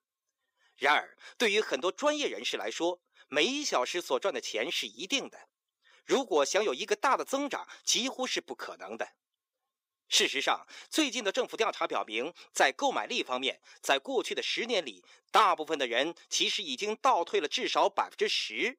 。然而，对于很多专业人士来说，每一小时所赚的钱是一定的。如果想有一个大的增长，几乎是不可能的。事实上，最近的政府调查表明，在购买力方面，在过去的十年里，大部分的人其实已经倒退了至少百分之十